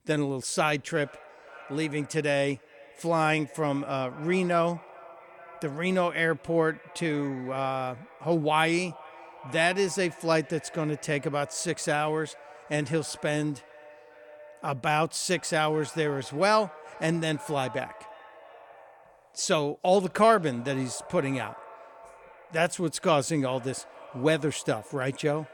Then a little side trip leaving today flying from uh, Reno. The Reno airport to uh, Hawaii. That is a flight that's going to take about six hours, and he'll spend about six hours there as well and then fly back. So, all the carbon that he's putting out, that's what's causing all this weather stuff, right, Joe?